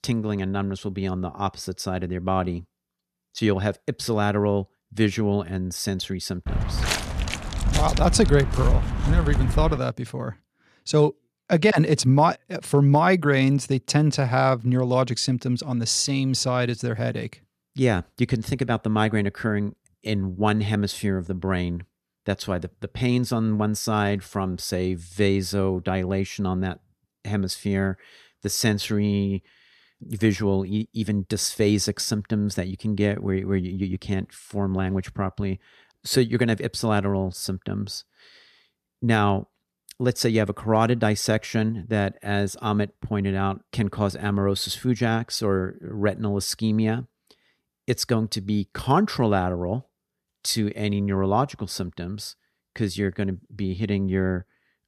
tingling and numbness will be on the opposite side of their body so you'll have ipsilateral visual and sensory symptoms wow that's a great pearl i never even thought of that before so again it's my, for migraines they tend to have neurologic symptoms on the same side as their headache yeah you can think about the migraine occurring in one hemisphere of the brain that's why the, the pains on one side from say vasodilation on that hemisphere the sensory, visual, e- even dysphasic symptoms that you can get where, where you, you can't form language properly. So you're gonna have ipsilateral symptoms. Now, let's say you have a carotid dissection that, as Amit pointed out, can cause amaurosis fugax or retinal ischemia. It's going to be contralateral to any neurological symptoms because you're gonna be hitting your